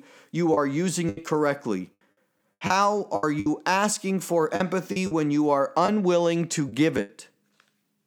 you are using it correctly. How are you asking for empathy when you are unwilling to give it?